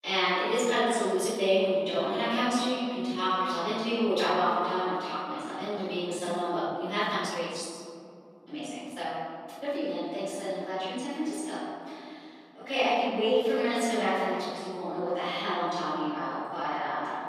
and it is kind of this elusive thing. When you don't have chemistry, you can talk yourself into people, which I've often done. I've talked myself into being with someone, but when you have chemistry, it's just amazing. So good for you, Lynn. Thanks, and I'm glad you're in San Francisco. Okay, I could wait for minutes to come back for the next one because you won't know what the hell I'm talking about. But uh,